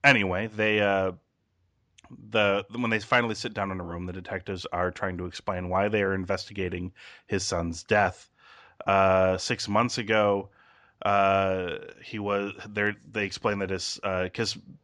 Um anyway, they uh the when they finally sit down in a room, the detectives are trying to explain why they are investigating his son's death. Uh six months ago, uh he was there they explain that his uh because